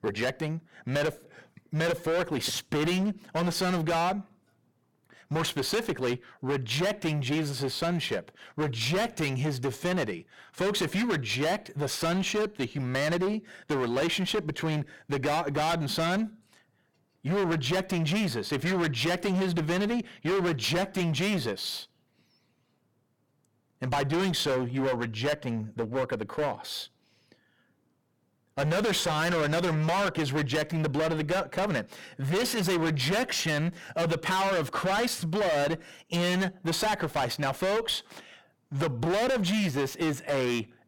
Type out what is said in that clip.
rejecting, meta- metaphorically spitting on the Son of God? More specifically, rejecting Jesus' sonship, rejecting his divinity. Folks, if you reject the sonship, the humanity, the relationship between the God and Son, you are rejecting Jesus. If you're rejecting his divinity, you're rejecting Jesus. And by doing so, you are rejecting the work of the cross. Another sign or another mark is rejecting the blood of the covenant. This is a rejection of the power of Christ's blood in the sacrifice. Now, folks, the blood of Jesus is a,